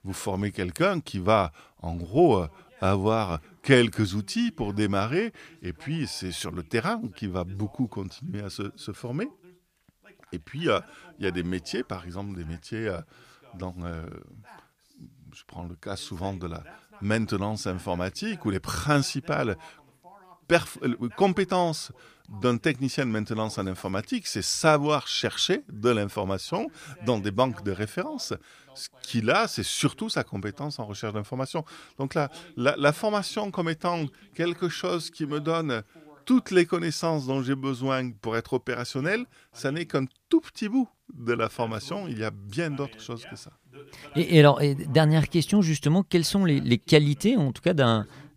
vous formez quelqu'un qui va, en gros, avoir quelques outils pour démarrer, et puis c'est sur le terrain qu'il va beaucoup continuer à se, se former. Et puis, il euh, y a des métiers, par exemple, des métiers euh, dans, euh, je prends le cas souvent de la maintenance informatique, où les principales compétence d'un technicien de maintenance en informatique, c'est savoir chercher de l'information dans des banques de référence. Ce qu'il a, c'est surtout sa compétence en recherche d'information. Donc là, la, la, la formation comme étant quelque chose qui me donne toutes les connaissances dont j'ai besoin pour être opérationnel, ça n'est qu'un tout petit bout de la formation. Il y a bien d'autres choses que ça. Et, et alors et dernière question justement quelles sont les, les qualités en tout cas d'un,